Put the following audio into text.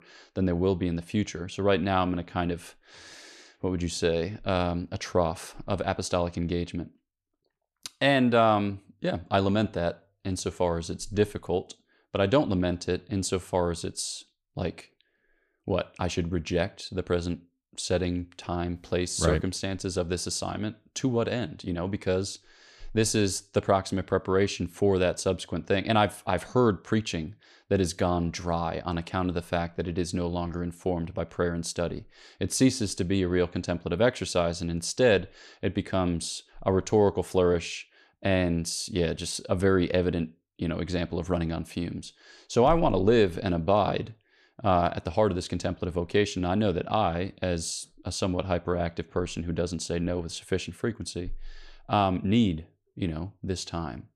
than they will be in the future. So right now I'm in a kind of, what would you say, um, a trough of apostolic engagement. And um, yeah, I lament that insofar as it's difficult, but I don't lament it insofar as it's like, what, I should reject the present setting time place right. circumstances of this assignment to what end you know because this is the proximate preparation for that subsequent thing and i've i've heard preaching that has gone dry on account of the fact that it is no longer informed by prayer and study it ceases to be a real contemplative exercise and instead it becomes a rhetorical flourish and yeah just a very evident you know example of running on fumes so i want to live and abide. Uh, at the heart of this contemplative vocation, I know that I, as a somewhat hyperactive person who doesn't say no with sufficient frequency, um, need, you know, this time.